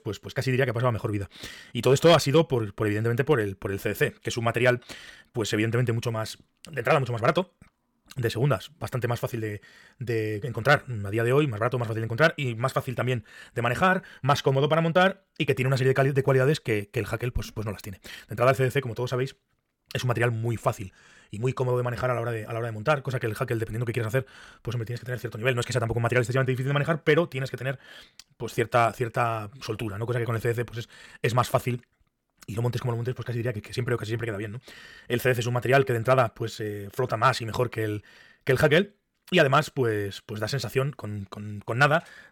pues pues casi diría que ha pasado a mejor vida. Y todo esto ha sido por, por evidentemente por el por el CDC, que es un material. Pues evidentemente mucho más... De entrada mucho más barato. De segundas. Bastante más fácil de, de encontrar a día de hoy. Más barato, más fácil de encontrar. Y más fácil también de manejar. Más cómodo para montar. Y que tiene una serie de, cali- de cualidades que, que el Hackel pues, pues no las tiene. De entrada el CDC como todos sabéis... Es un material muy fácil y muy cómodo de manejar a la hora de, a la hora de montar. Cosa que el Hackel dependiendo que quieras hacer. Pues, hombre, tienes que tener cierto nivel. No es que sea tampoco un material excesivamente difícil de manejar, pero tienes que tener. Pues, cierta. cierta. soltura, ¿no? Cosa que con el CDC, pues, es. es más fácil. Y lo montes como lo montes, pues casi diría que, que siempre o casi siempre queda bien. ¿no? El CDC es un material que de entrada pues. Eh, flota más y mejor que el. que el Hagel. Y además, pues. Pues da sensación con, con, con nada